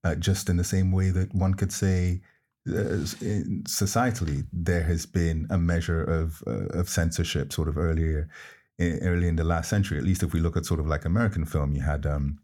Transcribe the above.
uh, just in the same way that one could say uh, in societally there has been a measure of uh, of censorship sort of earlier. Early in the last century, at least, if we look at sort of like American film, you had, um,